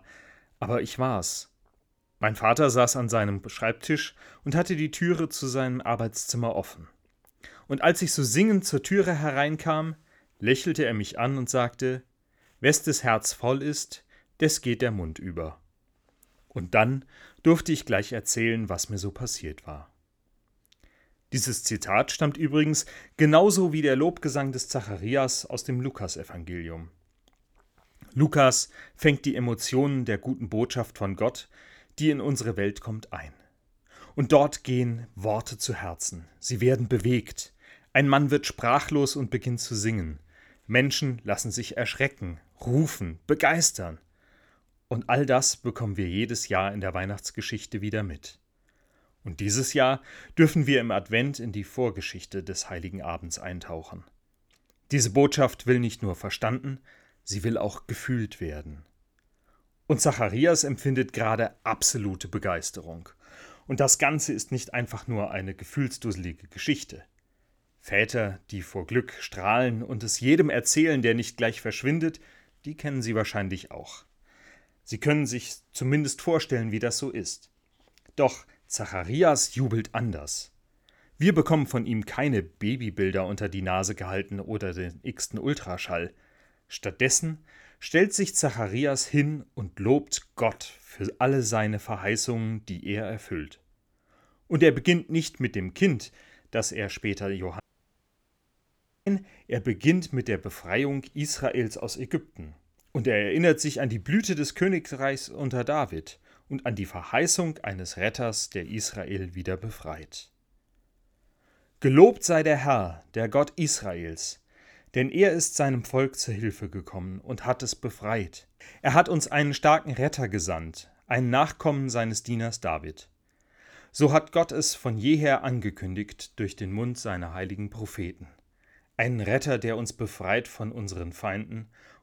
aber ich war's. Mein Vater saß an seinem Schreibtisch und hatte die Türe zu seinem Arbeitszimmer offen. Und als ich so singend zur Türe hereinkam, lächelte er mich an und sagte Wes des Herz voll ist, des geht der Mund über. Und dann durfte ich gleich erzählen, was mir so passiert war. Dieses Zitat stammt übrigens genauso wie der Lobgesang des Zacharias aus dem Lukasevangelium. Lukas fängt die Emotionen der guten Botschaft von Gott, die in unsere Welt kommt ein. Und dort gehen Worte zu Herzen, sie werden bewegt, ein Mann wird sprachlos und beginnt zu singen, Menschen lassen sich erschrecken, rufen, begeistern. Und all das bekommen wir jedes Jahr in der Weihnachtsgeschichte wieder mit. Und dieses Jahr dürfen wir im Advent in die Vorgeschichte des heiligen Abends eintauchen. Diese Botschaft will nicht nur verstanden, sie will auch gefühlt werden. Und Zacharias empfindet gerade absolute Begeisterung. Und das Ganze ist nicht einfach nur eine gefühlsduselige Geschichte. Väter, die vor Glück strahlen und es jedem erzählen, der nicht gleich verschwindet, die kennen Sie wahrscheinlich auch. Sie können sich zumindest vorstellen, wie das so ist. Doch Zacharias jubelt anders. Wir bekommen von ihm keine Babybilder unter die Nase gehalten oder den x Ultraschall, Stattdessen stellt sich Zacharias hin und lobt Gott für alle seine Verheißungen, die er erfüllt. Und er beginnt nicht mit dem Kind, das er später Johannes nein, er beginnt mit der Befreiung Israels aus Ägypten, und er erinnert sich an die Blüte des Königreichs unter David und an die Verheißung eines Retters, der Israel wieder befreit. Gelobt sei der Herr, der Gott Israels, denn er ist seinem Volk zur Hilfe gekommen und hat es befreit. Er hat uns einen starken Retter gesandt, einen Nachkommen seines Dieners David. So hat Gott es von jeher angekündigt durch den Mund seiner heiligen Propheten. Einen Retter, der uns befreit von unseren Feinden